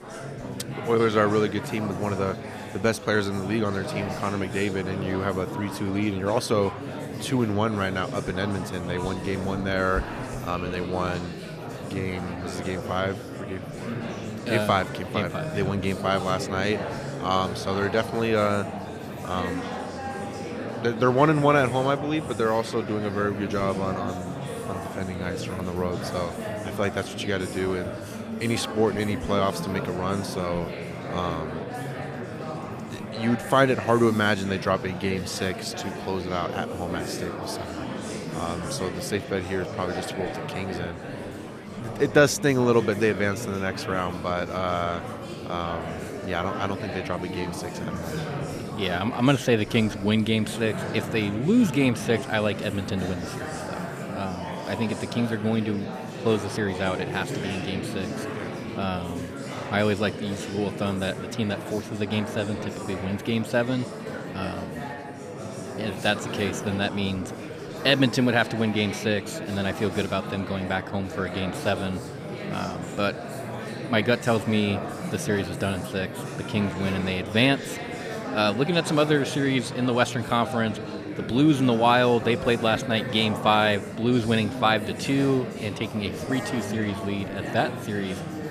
the oilers are a really good team with one of the, the best players in the league on their team and connor mcdavid and you have a 3-2 lead and you're also two and one right now up in edmonton they won game one there um and they won game was it game five or game four game uh, five came five, game five they yeah. won game five last night um so they're definitely uh um they're one and one at home i believe but they're also doing a very good job on on on defending ice or on the road so i feel like that's what you got to do in any sport in any playoffs to make a run so um you would find it hard to imagine they drop a game six to close it out at home at Staples Center. Um so the safe bet here is probably just to roll to Kings and it does sting a little bit. They advance to the next round, but uh, um yeah, I don't I don't think they drop a game six at home. Yeah, I'm I'm gonna say the Kings win game six. If they lose game six, I like Edmonton to win the series though. Um I think if the Kings are going to close the series out, it has to be in game six. Yeah. Um I always like to use the rule of thumb that the team that forces a game seven typically wins game seven. Um, if that's the case, then that means Edmonton would have to win game six, and then I feel good about them going back home for a game seven. Um, but my gut tells me the series is done in six. The Kings win and they advance. Uh, looking at some other series in the Western Conference, the Blues and the Wild they played last night, game five, Blues winning five to two and taking a three two series lead as that series.